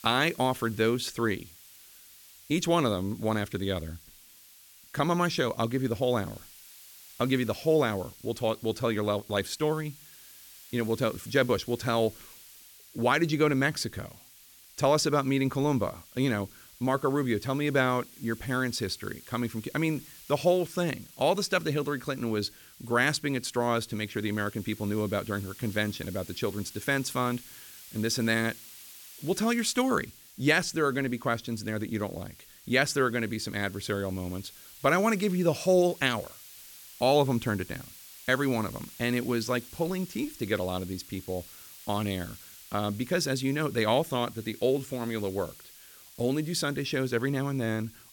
I offered those three, each one of them, one after the other, come on my show. I'll give you the whole hour. I'll give you the whole hour. We'll, talk, we'll tell your life story. You know, we'll tell, Jeb Bush, we'll tell, why did you go to Mexico? Tell us about meeting Columba. You know, Marco Rubio, tell me about your parents' history coming from, I mean, the whole thing. All the stuff that Hillary Clinton was grasping at straws to make sure the American people knew about during her convention about the Children's Defense Fund and this and that. We'll tell your story. Yes, there are going to be questions in there that you don't like. Yes, there are going to be some adversarial moments. But I want to give you the whole hour all of them turned it down every one of them and it was like pulling teeth to get a lot of these people on air uh, because as you know they all thought that the old formula worked only do sunday shows every now and then